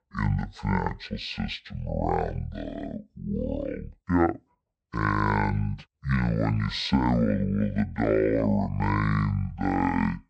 in the financial system around the world? Yep. And you know, when you say, well, will the dollar remain the